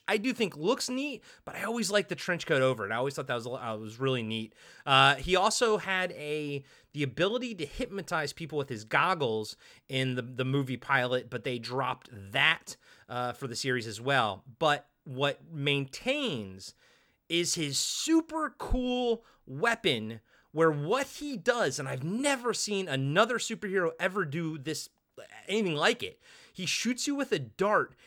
I do think looks neat. But I always liked the trench coat over it. I always thought that was a, uh, was really neat. Uh, he also had a the ability to hypnotize people with his goggles in the the movie pilot, but they dropped that uh, for the series as well. But what maintains is his super cool weapon where what he does, and I've never seen another superhero ever do this anything like it. He shoots you with a dart